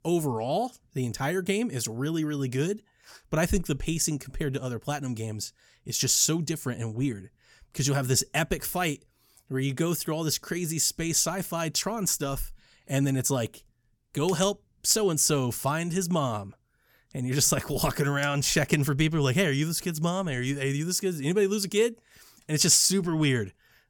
overall, the entire game is really, really good. But I think the pacing compared to other platinum games is just so different and weird because you'll have this epic fight where you go through all this crazy space sci-fi Tron stuff. And then it's like, go help so-and-so find his mom. And you're just like walking around checking for people like, Hey, are you this kid's mom? Are you, are you this kid's Anybody lose a kid? And it's just super weird.